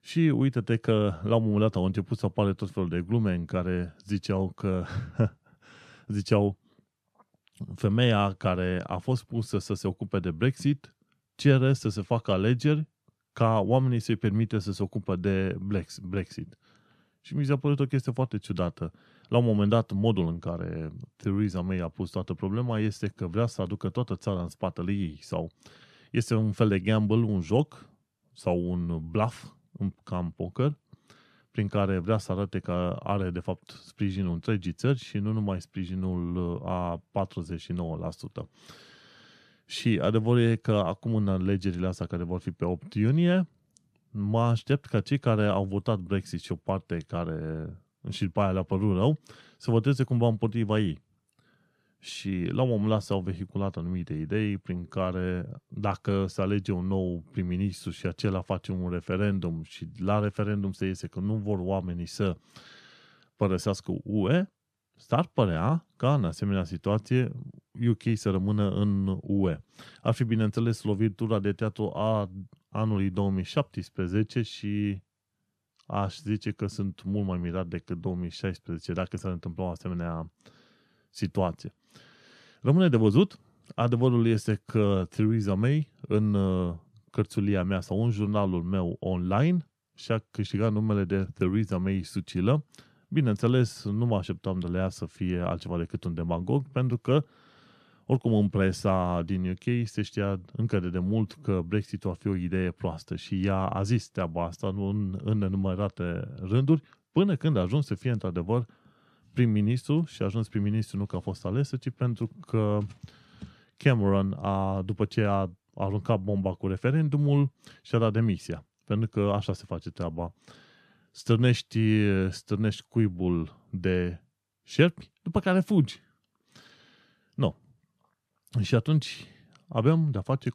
Și uite-te că la un moment dat au început să apare tot felul de glume în care ziceau că ziceau, femeia care a fost pusă să se ocupe de Brexit cere să se facă alegeri ca oamenii să-i permite să se ocupe de Brexit. Și mi s-a părut o chestie foarte ciudată. La un moment dat, modul în care Theresa May a pus toată problema este că vrea să aducă toată țara în spatele ei. Sau este un fel de gamble, un joc sau un bluff, un ca cam poker, prin care vrea să arate că are de fapt sprijinul întregii țări și nu numai sprijinul a 49%. Și adevărul e că acum în alegerile astea care vor fi pe 8 iunie, mă aștept ca cei care au votat Brexit și o parte care înșirpaia l la părut rău, să voteze cumva împotriva ei. Și la un moment dat s-au vehiculat anumite idei prin care, dacă se alege un nou prim-ministru și acela face un referendum și la referendum se iese că nu vor oamenii să părăsească UE, S-ar părea ca în asemenea situație UK să rămână în UE. Ar fi bineînțeles lovitura de teatru a anului 2017 și aș zice că sunt mult mai mirat decât 2016 dacă s-ar întâmpla o asemenea situație. Rămâne de văzut. Adevărul este că Theresa May în cărțulia mea sau în jurnalul meu online și-a câștigat numele de Theresa May Sucilă. Bineînțeles, nu mă așteptam de la ea să fie altceva decât un demagog, pentru că, oricum, în presa din UK se știa încă de demult că Brexit-ul va fi o idee proastă și ea a zis treaba asta în nenumărate în rânduri, până când a ajuns să fie, într-adevăr, prim-ministru. Și a ajuns prim-ministru nu că a fost alesă, ci pentru că Cameron, a după ce a aruncat bomba cu referendumul, și-a dat demisia. Pentru că așa se face treaba. Stârnești cuibul de șerpi, după care fugi. Nu. No. Și atunci avem de-a face